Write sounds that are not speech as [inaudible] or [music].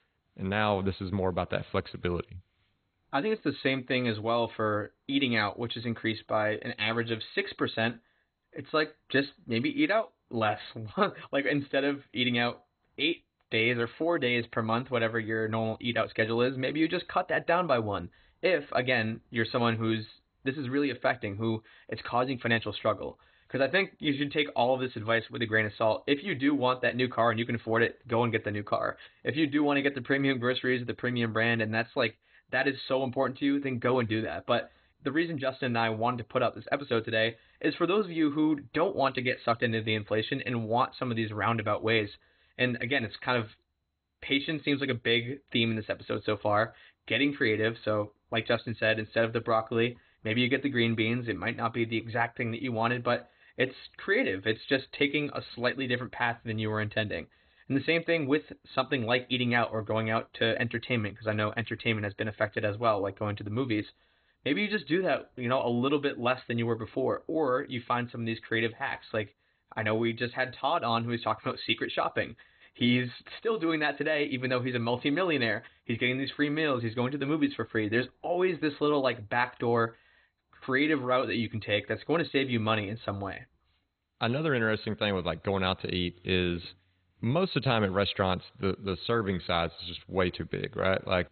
and now this is more about that flexibility. I think it's the same thing as well for eating out, which is increased by an average of six percent. It's like just maybe eat out less. [laughs] like instead of eating out eight. Days or four days per month, whatever your normal eat out schedule is, maybe you just cut that down by one. If again, you're someone who's this is really affecting who it's causing financial struggle. Because I think you should take all of this advice with a grain of salt. If you do want that new car and you can afford it, go and get the new car. If you do want to get the premium groceries, the premium brand, and that's like that is so important to you, then go and do that. But the reason Justin and I wanted to put out this episode today is for those of you who don't want to get sucked into the inflation and want some of these roundabout ways. And again it's kind of patience seems like a big theme in this episode so far getting creative so like Justin said instead of the broccoli maybe you get the green beans it might not be the exact thing that you wanted but it's creative it's just taking a slightly different path than you were intending and the same thing with something like eating out or going out to entertainment because I know entertainment has been affected as well like going to the movies maybe you just do that you know a little bit less than you were before or you find some of these creative hacks like i know we just had todd on who was talking about secret shopping he's still doing that today even though he's a multimillionaire he's getting these free meals he's going to the movies for free there's always this little like backdoor creative route that you can take that's going to save you money in some way another interesting thing with like going out to eat is most of the time at restaurants the, the serving size is just way too big right like